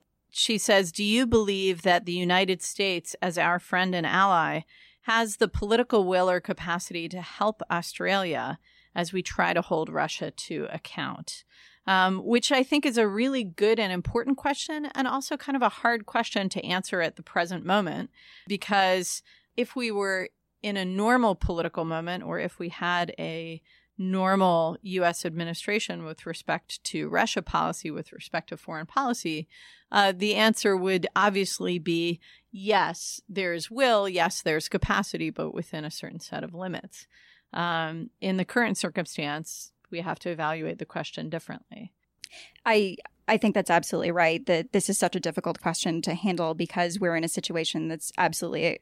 she says, "Do you believe that the United States, as our friend and ally, has the political will or capacity to help Australia?" as we try to hold russia to account um, which i think is a really good and important question and also kind of a hard question to answer at the present moment because if we were in a normal political moment or if we had a normal u.s administration with respect to russia policy with respect to foreign policy uh, the answer would obviously be yes there's will yes there's capacity but within a certain set of limits um, in the current circumstance, we have to evaluate the question differently i I think that's absolutely right that this is such a difficult question to handle because we're in a situation that's absolutely e-